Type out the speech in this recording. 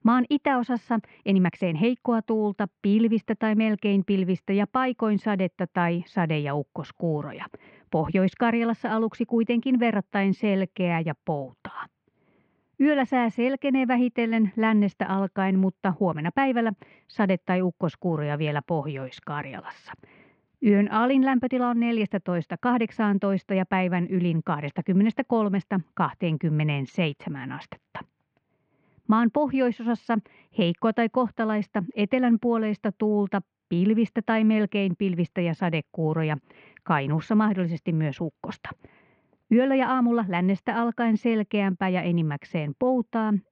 Maan itäosassa enimmäkseen heikkoa tuulta, pilvistä tai melkein pilvistä ja paikoin sadetta tai sade- ja ukkoskuuroja. Pohjois-Karjalassa aluksi kuitenkin verrattain selkeää ja poutaa. Yöllä sää selkenee vähitellen lännestä alkaen, mutta huomenna päivällä sade- tai ukkoskuuroja vielä Pohjois-Karjalassa. Yön alin lämpötila on 14.18 ja päivän ylin 23.27 astetta. Maan pohjoisosassa heikkoa tai kohtalaista, etelänpuoleista tuulta, pilvistä tai melkein pilvistä ja sadekuuroja, kainuussa mahdollisesti myös ukkosta. Yöllä ja aamulla lännestä alkaen selkeämpää ja enimmäkseen poutaa,